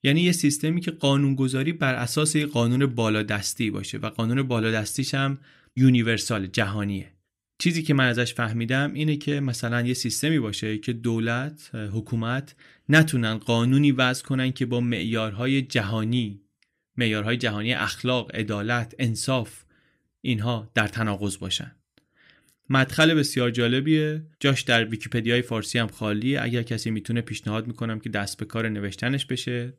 یعنی یه سیستمی که قانونگذاری بر اساس قانون بالادستی باشه و قانون بالادستیش هم یونیورسال جهانیه چیزی که من ازش فهمیدم اینه که مثلا یه سیستمی باشه که دولت حکومت نتونن قانونی وضع کنن که با معیارهای جهانی معیارهای جهانی اخلاق عدالت انصاف اینها در تناقض باشن مدخل بسیار جالبیه جاش در ویکیپدیا فارسی هم خالیه اگر کسی میتونه پیشنهاد میکنم که دست به کار نوشتنش بشه